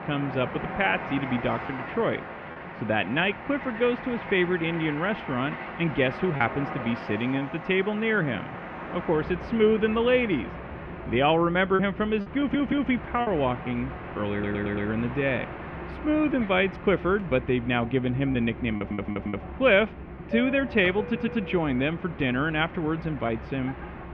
comes up with a patsy to be Dr. Detroit. So that night, Clifford goes to his favorite Indian restaurant, and guess who happens to be sitting at the table near him? Of course, it's Smooth and the ladies. They all remember him from his goofy power walking earlier in the day. Smooth invites Clifford, but they've now given him the nickname of Cliff, to their table to join them for dinner, and afterwards invites him